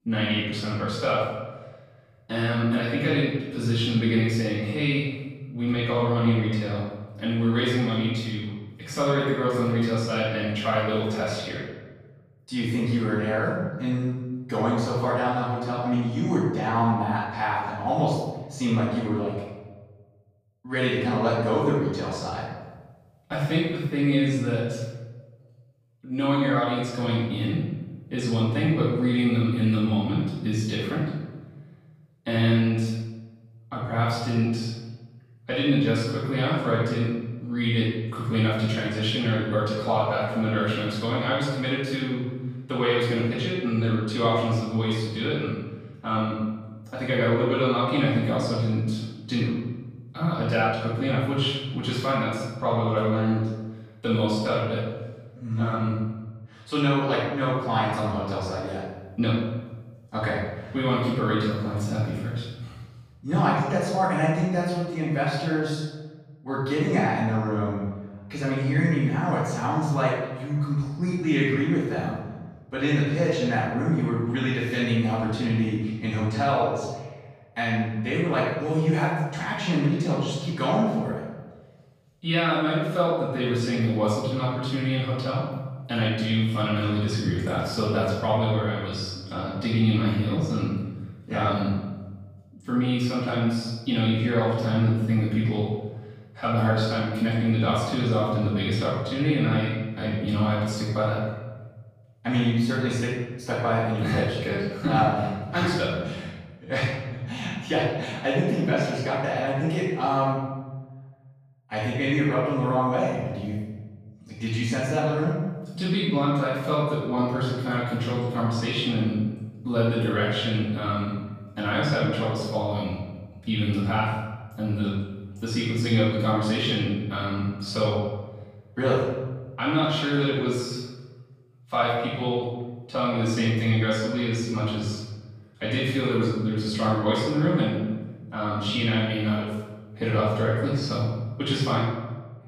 ninety eight percent of our stuff. Um, and I think I didn't position the beginning saying, hey we make all of our money in retail and we're raising money to accelerate the growth on the retail side and try a little test here do you think you were in error in going so far down the hotel i mean you were down that path and almost seemed like you were like ready to kind of let go of the retail side i think the thing is that knowing your audience going in is one thing but reading them in the moment is different and i perhaps didn't I didn't adjust quickly enough, or I didn't read it quickly enough to transition or, or to claw it back from the direction I was going. I was committed to the way I was going to pitch it, and there were two options of the ways to do it. And um, I think I got a little bit unlucky, and I think I also didn't, didn't uh, adapt quickly enough, which, which is fine. That's probably what I learned the most out of it. Mm-hmm. Um, so, no, like no clients on the hotel side yet? No. Okay. We want to keep our retail clients happy first. No, I think that's smart and I think that's what the investors were getting at in the room because I mean hearing you now it sounds like you completely agree with them but in the pitch in that room you were really defending the opportunity in hotels and they were like, "Well, you have the traction in retail, just keep going for it." Yeah, I might have felt that they were saying there wasn't an opportunity in hotel and I do fundamentally disagree with that. So that's probably where I was uh, digging in my heels and yeah. um for me sometimes you know you hear all the time that the thing that people have the hardest time connecting the dots to is often the biggest opportunity and i i you know i would stick by that i mean you certainly stick stuck by it in your pitch good um i'm stubborn yeah i think the investors got that and i think it um i think maybe it rubbed them the wrong way i mean do you like did you sense that in the room to be blunt i felt that one person kind of controlled the conversation and led the direction um and i was having troubles following even the path and the, the sequencing of the conversation um, so really i'm not sure that it was five people telling me the same thing aggressively as much as i did feel there was, there was a stronger voice in the room and um, she and i may not have hit it off directly so which is fine